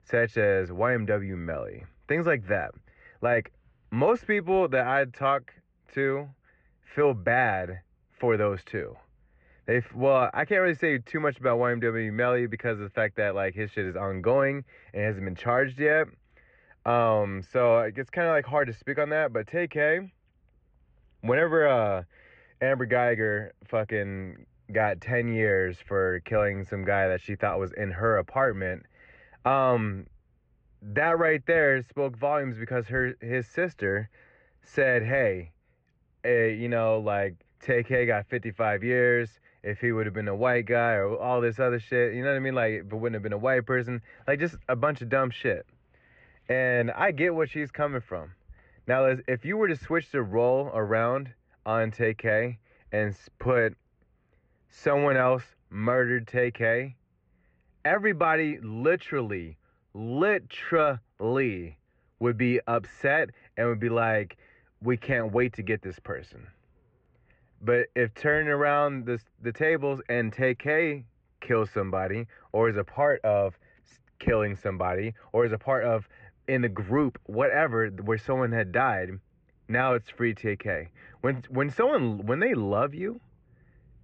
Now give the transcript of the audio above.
such as YMW Melly, things like that. Like most people that I talk to feel bad for those two. They f- well, I can't really say too much about YMW Melly because of the fact that like his shit is ongoing and hasn't been charged yet. Um So it's it kind of like hard to speak on that. But TK, whenever uh. Amber Geiger fucking got ten years for killing some guy that she thought was in her apartment. Um, that right there spoke volumes because her his sister said, "Hey, a, you know, like TK got fifty five years if he would have been a white guy or all this other shit. You know what I mean? Like, but wouldn't have been a white person. Like, just a bunch of dumb shit." And I get what she's coming from. Now, if you were to switch the role around. On TK and put someone else murdered TK, everybody literally, literally would be upset and would be like, we can't wait to get this person. But if turn around this, the tables and TK kills somebody or is a part of killing somebody or is a part of in the group, whatever, where someone had died now it's free tk when when someone when they love you